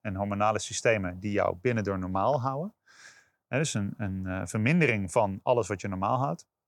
en hormonale systemen die jou binnen door normaal houden. En dus een, een uh, vermindering van alles wat je normaal houdt.